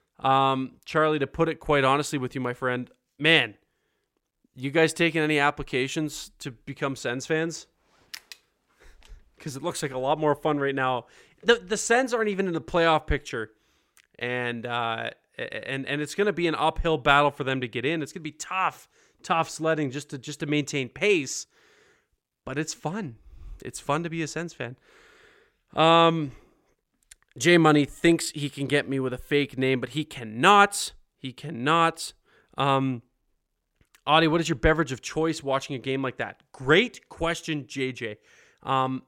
um, Charlie? To put it quite honestly with you, my friend, man, you guys taking any applications to become Sens fans? Because it looks like a lot more fun right now. The the Sens aren't even in the playoff picture, and uh, and and it's going to be an uphill battle for them to get in. It's going to be tough, tough sledding just to just to maintain pace. But it's fun. It's fun to be a Sens fan. Um J Money thinks he can get me with a fake name but he cannot. He cannot. Um Audi, what is your beverage of choice watching a game like that? Great question, JJ. Um